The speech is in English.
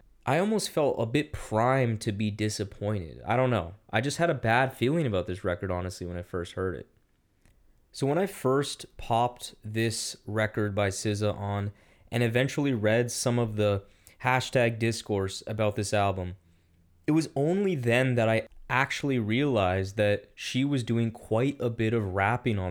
I almost felt a bit primed to be disappointed. I don't know. I just had a bad feeling about this record, honestly, when I first heard it. So when I first popped this record by SZA on and eventually read some of the hashtag discourse about this album, it was only then that I actually realized that she was doing quite a bit of rapping on